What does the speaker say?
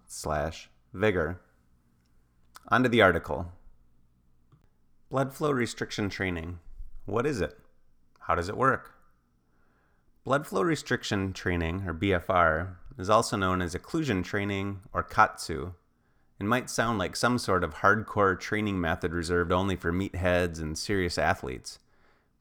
slash vigor. On to the article. Blood flow restriction training. What is it? How does it work? Blood flow restriction training, or BFR, is also known as occlusion training, or katsu, and might sound like some sort of hardcore training method reserved only for meatheads and serious athletes,